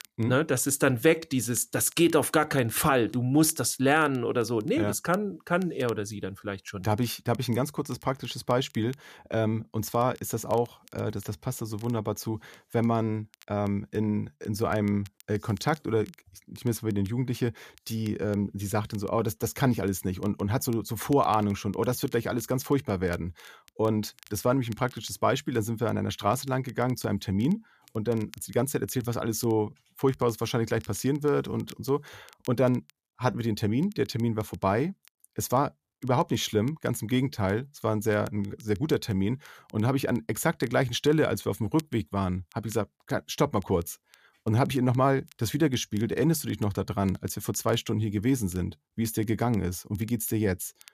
ne, das ist dann weg, dieses, das geht auf gar keinen Fall, du musst das lernen oder so. Nee, ja. das kann, kann er oder sie dann vielleicht schon. Da habe ich, hab ich ein ganz kurzes praktisches Beispiel. Ähm, und zwar ist das auch, äh, das, das passt da so wunderbar zu, wenn man ähm, in, in so einem Kontakt oder ich meine es mit den Jugendlichen, die, die sagten so, oh, das, das kann ich alles nicht und, und hat so, so Vorahnung schon, oh, das wird gleich alles ganz furchtbar werden. Und das war nämlich ein praktisches Beispiel. Da sind wir an einer Straße lang gegangen zu einem Termin und dann hat sie die ganze Zeit erzählt, was alles so furchtbar ist, wahrscheinlich gleich passieren wird und, und so. Und dann hatten wir den Termin, der Termin war vorbei. Es war überhaupt nicht schlimm, ganz im Gegenteil, es war ein sehr, ein, sehr guter Termin. Und habe ich an exakt der gleichen Stelle, als wir auf dem Rückweg waren, habe ich gesagt, stopp mal kurz. Und habe ich ihn noch mal das wiedergespiegelt? Erinnerst du dich noch daran, als wir vor zwei Stunden hier gewesen sind, wie es dir gegangen ist und wie geht's dir jetzt?